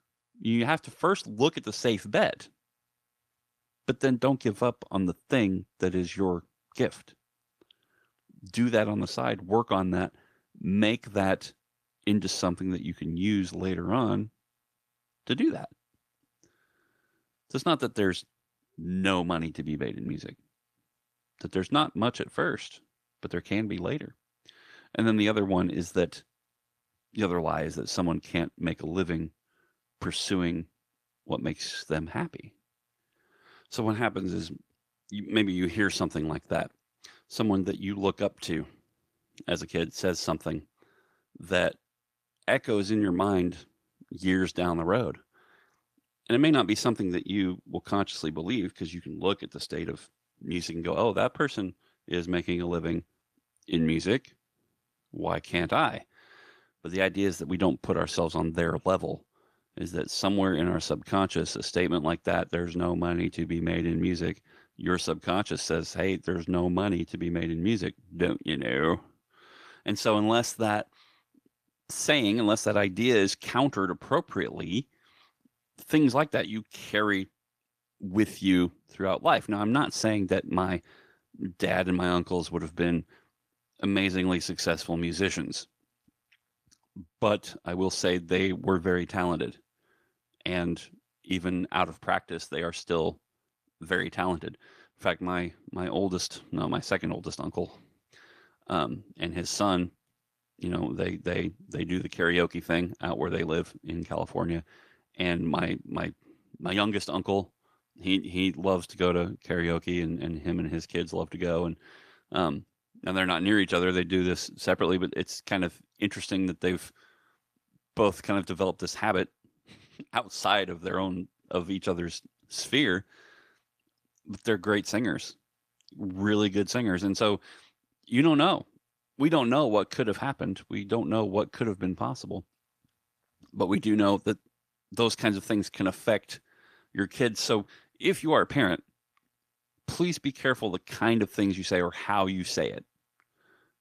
you have to first look at the safe bet but then don't give up on the thing that is your gift do that on the side work on that make that into something that you can use later on to do that it's not that there's no money to be made in music that there's not much at first but there can be later and then the other one is that the other lie is that someone can't make a living pursuing what makes them happy. So, what happens is you, maybe you hear something like that. Someone that you look up to as a kid says something that echoes in your mind years down the road. And it may not be something that you will consciously believe because you can look at the state of music and go, oh, that person is making a living in music. Why can't I? But the idea is that we don't put ourselves on their level, is that somewhere in our subconscious, a statement like that, there's no money to be made in music, your subconscious says, hey, there's no money to be made in music, don't you know? And so, unless that saying, unless that idea is countered appropriately, things like that you carry with you throughout life. Now, I'm not saying that my dad and my uncles would have been amazingly successful musicians but I will say they were very talented and even out of practice, they are still very talented. In fact, my, my oldest, no, my second oldest uncle, um, and his son, you know, they, they, they do the karaoke thing out where they live in California. And my, my, my youngest uncle, he, he loves to go to karaoke and, and him and his kids love to go. And, um, now they're not near each other, they do this separately, but it's kind of interesting that they've both kind of developed this habit outside of their own of each other's sphere. But they're great singers. Really good singers. And so you don't know. We don't know what could have happened. We don't know what could have been possible. But we do know that those kinds of things can affect your kids. So if you are a parent, please be careful the kind of things you say or how you say it